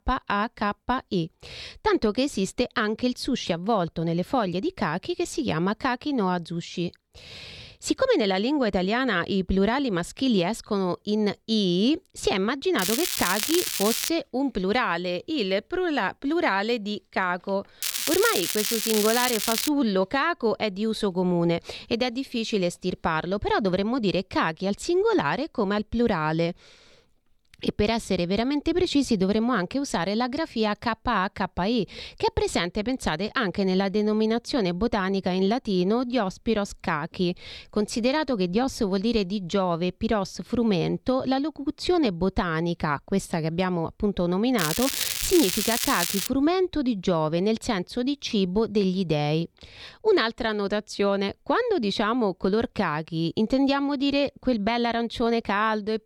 tanto che esiste anche il sushi avvolto nelle foglie di kaki che si chiama kaki no azushi. Siccome nella lingua italiana i plurali maschili escono in i, si è immaginato che kaki fosse un plurale, il plurale di kako. Ormai questo singolare fasullo kako è di uso comune ed è difficile stirparlo, però dovremmo dire kaki al singolare come al plurale e per essere veramente precisi dovremmo anche usare la grafia K-A-K-I che è presente, pensate, anche nella denominazione botanica in latino Dios Piros Kaki considerato che Dios vuol dire di Giove Piros frumento, la locuzione botanica, questa che abbiamo appunto nominato, significa Kaki, frumento di Giove, nel senso di cibo degli dei un'altra notazione, quando diciamo color Kaki, intendiamo dire quel bel arancione caldo e